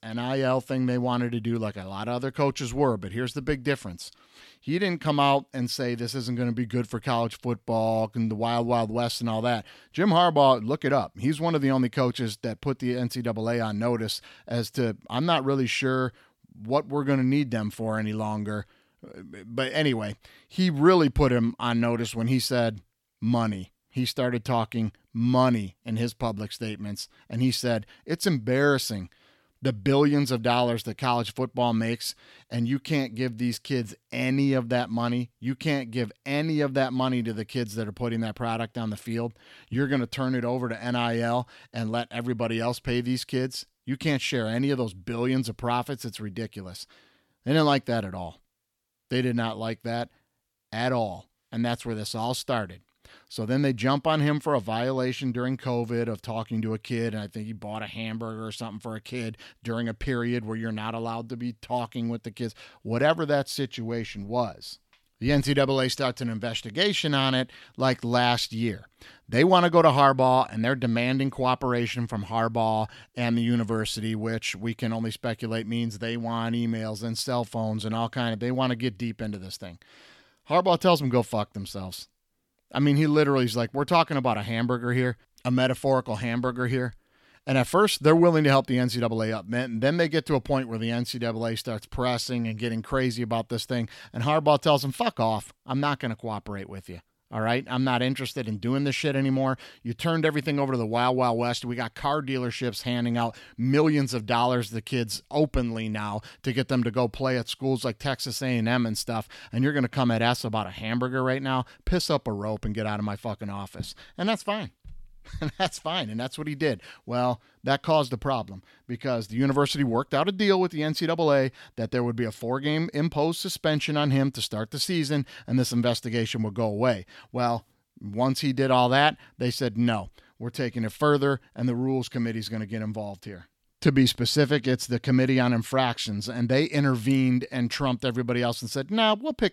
NIL thing they wanted to do, like a lot of other coaches were. But here's the big difference he didn't come out and say this isn't going to be good for college football and the Wild, Wild West and all that. Jim Harbaugh, look it up. He's one of the only coaches that put the NCAA on notice as to, I'm not really sure what we're going to need them for any longer. But anyway, he really put him on notice when he said, money. He started talking money in his public statements. And he said, It's embarrassing the billions of dollars that college football makes. And you can't give these kids any of that money. You can't give any of that money to the kids that are putting that product on the field. You're going to turn it over to NIL and let everybody else pay these kids. You can't share any of those billions of profits. It's ridiculous. They didn't like that at all. They did not like that at all. And that's where this all started so then they jump on him for a violation during covid of talking to a kid and i think he bought a hamburger or something for a kid during a period where you're not allowed to be talking with the kids whatever that situation was the ncaa starts an investigation on it like last year they want to go to harbaugh and they're demanding cooperation from harbaugh and the university which we can only speculate means they want emails and cell phones and all kind of they want to get deep into this thing harbaugh tells them go fuck themselves I mean, he literally is like, we're talking about a hamburger here, a metaphorical hamburger here, and at first they're willing to help the NCAA up, man. And then they get to a point where the NCAA starts pressing and getting crazy about this thing, and Harbaugh tells him, "Fuck off, I'm not going to cooperate with you." All right, I'm not interested in doing this shit anymore. You turned everything over to the wild wild west. We got car dealerships handing out millions of dollars to the kids openly now to get them to go play at schools like Texas A&M and stuff, and you're going to come at us about a hamburger right now? Piss up a rope and get out of my fucking office. And that's fine and that's fine and that's what he did well that caused a problem because the university worked out a deal with the ncaa that there would be a four game imposed suspension on him to start the season and this investigation would go away well once he did all that they said no we're taking it further and the rules committee is going to get involved here to be specific, it's the Committee on Infractions, and they intervened and trumped everybody else and said, No, nah, we'll